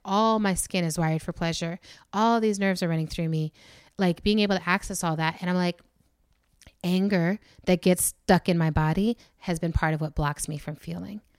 all my skin is wired for pleasure? All these nerves are running through me. Like, being able to access all that. And I'm like, anger that gets stuck in my body has been part of what blocks me from feeling.